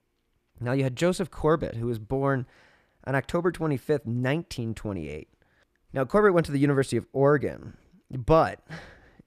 Now you had Joseph Corbett who was born on October 25th, 1928. Now Corbett went to the University of Oregon, but